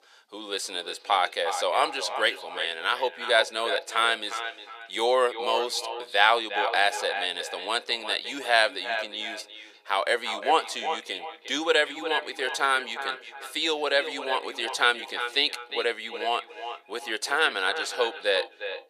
who listen to this podcast. So I'm just grateful, man. And I hope you guys know that time is your most valuable asset, man. It's the one thing that you have that you can use however you want to. You can do whatever you want with your time, you can feel whatever you want with your time, you can think whatever you want with your time. And I just hope that